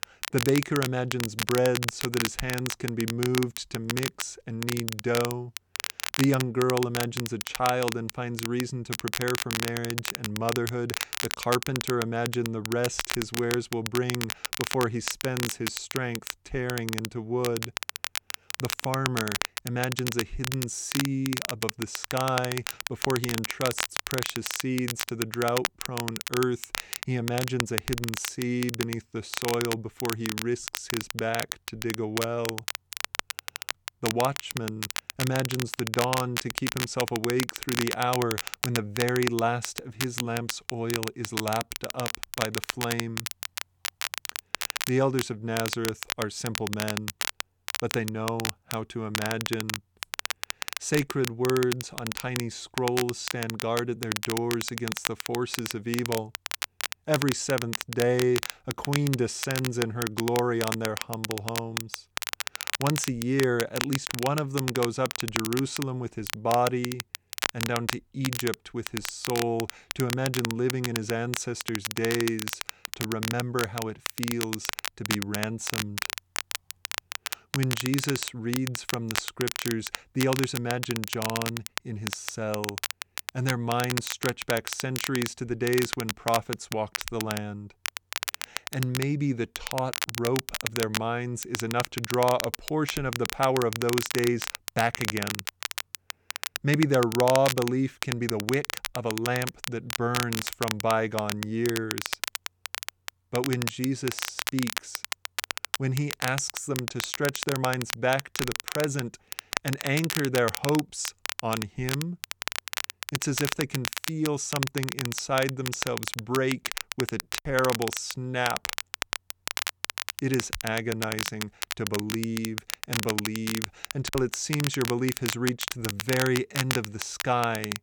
The baker imagines bread so that his hands can be moved to mix and knead dough. The young girl imagines a child and finds reason to prepare for marriage and motherhood. The carpenter imagines the rest his wares will bring before he spends his strength tearing into wood. The farmer imagines a hidden sea above the sky before he entrusts precious seeds to the drought prone earth. He imagines a hidden sea beneath the soil before he risks his back to dig a well. The watchman imagines the dawn to keep himself awake through the hour when the very last of his lamp's oil is lapped up by the flame. The elders of Nazareth are simple men. But they know how to imagine. Sacred words on tiny scrolls stand guard at their doors against the forces of evil. Every seventh day, a queen descends in her glory on their humble homes. Once a year, at least one of them goes up to Jerusalem with his body and down to Egypt with his soul to imagine living in his ancestors' days, to remember how it feels to be ransomed. When Jesus reads from the scriptures, the elders imagine John in his cell, and their minds stretch back centuries to the days when prophets walked the land. And maybe the taut rope of their minds is enough to draw a portion of the power of those days back again. Maybe their raw belief can be the wick of a lamp that burns from bygone years. But when Jesus speaks, when he asks them to stretch their minds back to the present and anchor their hopes on him, it's as if they can feel something inside themselves break with a terrible snap. It is agonizing to believe and believe until it seems your belief has reached the very end of the sky.